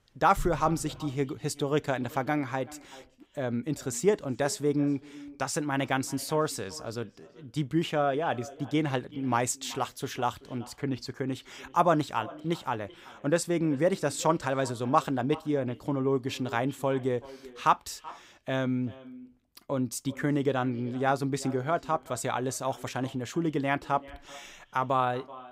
Dafür haben sich die Historiker in der Vergangenheit ähm, interessiert und deswegen, das sind meine ganzen Sources. Also die Bücher, ja, die, die gehen halt meist Schlacht zu Schlacht und König zu König, aber nicht, a- nicht alle. Und deswegen werde ich das schon teilweise so machen, damit ihr eine chronologische Reihenfolge habt ähm, und die Könige dann ja so ein bisschen gehört habt, was ihr alles auch wahrscheinlich in der Schule gelernt habt. Aber